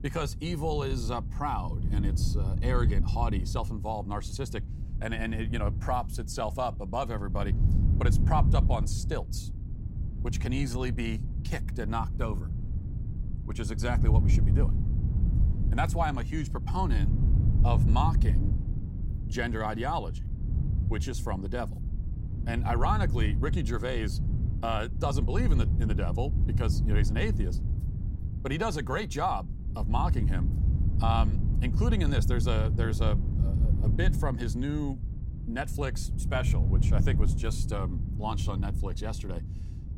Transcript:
because evil is uh, proud and it's uh, arrogant, haughty, self involved, narcissistic, and, and it you know, props itself up above everybody, but it's propped up on stilts, which can easily be kicked and knocked over. Which is exactly what we should be doing. And that's why I'm a huge proponent of mocking gender ideology, which is from the devil. And ironically, Ricky Gervais uh, doesn't believe in the, in the devil because you know, he's an atheist, but he does a great job of mocking him, um, including in this, there's, a, there's a, a, a bit from his new Netflix special, which I think was just um, launched on Netflix yesterday